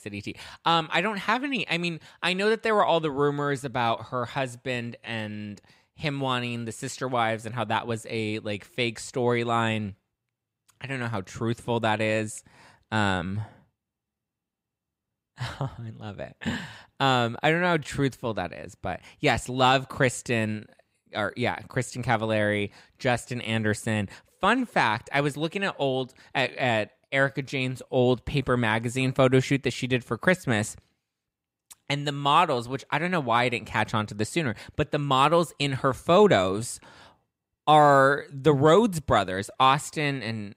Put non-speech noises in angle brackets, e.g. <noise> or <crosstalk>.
City. Tea. Um, I don't have any. I mean, I know that there were all the rumors about her husband and him wanting the sister wives, and how that was a like fake storyline. I don't know how truthful that is. Um, <laughs> I love it. Um, I don't know how truthful that is, but yes, love Kristen or yeah, Kristen Cavallari, Justin Anderson. Fun fact: I was looking at old at. at Erica Jane's old paper magazine photo shoot that she did for Christmas. And the models, which I don't know why I didn't catch on to the sooner, but the models in her photos are the Rhodes brothers, Austin and